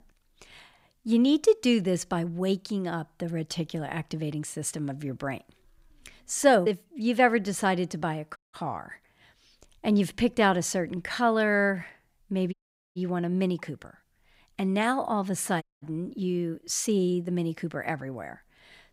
You need to do this by waking up the reticular activating system of your brain. So, if you've ever decided to buy a car, and you've picked out a certain color. Maybe you want a mini Cooper. And now all of a sudden, you see the mini Cooper everywhere.